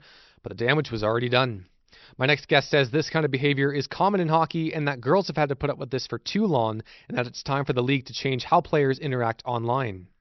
but the damage was already done. My next guest says this kind of behavior is common in hockey and that girls have had to put up with this for too long, and that it's time for the league to change how players interact online.